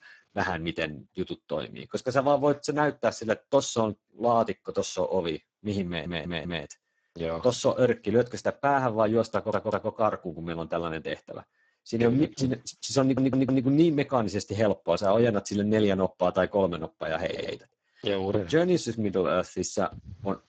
vähän, miten jutut toimii. Koska sä vaan voit se näyttää sille, että tossa on laatikko, tossa on ovi, mihin meet? Joo. Tossa on örkki, lyötkö sitä päähän vai juostaanko karkuun, kun meillä on tällainen tehtävä? Siinä on, sinne, siis on niin, niin mekaanisesti helppoa, sä ojennat sille neljä noppaa tai kolmen oppaa ja heität. Ja Journey to Middle Earthissä on